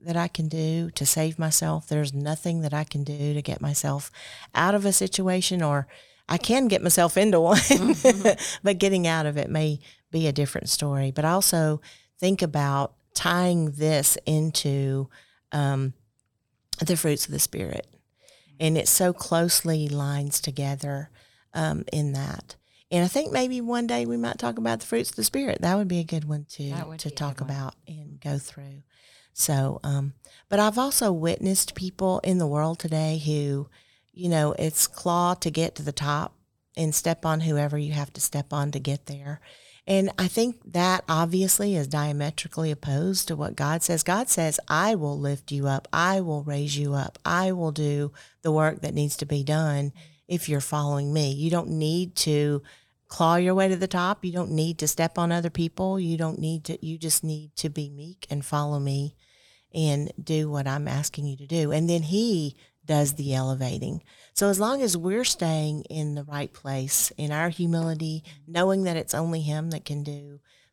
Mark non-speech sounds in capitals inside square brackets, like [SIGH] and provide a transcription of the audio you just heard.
that I can do to save myself. There's nothing that I can do to get myself out of a situation, or I can get myself into one, [LAUGHS] but getting out of it may be a different story. But also think about tying this into um, the fruits of the spirit. And it so closely lines together um, in that. And I think maybe one day we might talk about the fruits of the Spirit. That would be a good one to, to talk one. about and go through. So, um, but I've also witnessed people in the world today who, you know, it's claw to get to the top and step on whoever you have to step on to get there. And I think that obviously is diametrically opposed to what God says. God says, I will lift you up. I will raise you up. I will do the work that needs to be done if you're following me. You don't need to claw your way to the top you don't need to step on other people you don't need to you just need to be meek and follow me and do what i'm asking you to do and then he does the elevating so as long as we're staying in the right place in our humility knowing that it's only him that can do